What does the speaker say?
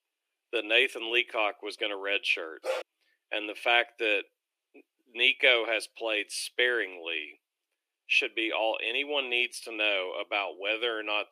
that Nathan Leacock was going to redshirt and the fact that Nico has played sparingly should be all anyone needs to know about whether or not